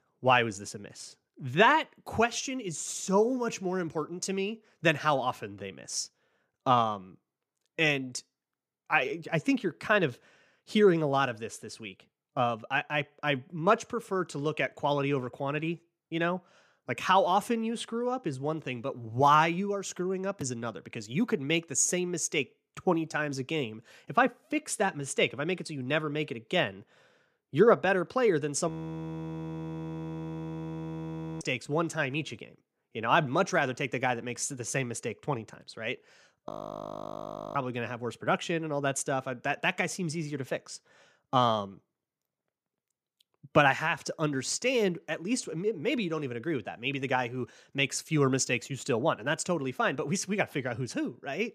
Why was this a miss? That question is so much more important to me than how often they miss. Um, and I I think you're kind of hearing a lot of this this week. Of I, I I much prefer to look at quality over quantity. You know, like how often you screw up is one thing, but why you are screwing up is another. Because you could make the same mistake twenty times a game. If I fix that mistake, if I make it so you never make it again, you're a better player than someone mistakes one time each a game. You know, I'd much rather take the guy that makes the same mistake twenty times, right? probably going to have worse production and all that stuff. I, that that guy seems easier to fix. Um, but i have to understand at least maybe you don't even agree with that maybe the guy who makes fewer mistakes you still want and that's totally fine but we, we got to figure out who's who right